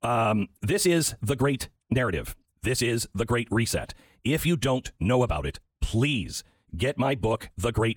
this is the great narrative. This is the great reset. If you don't know about it, please. Get my book, The Great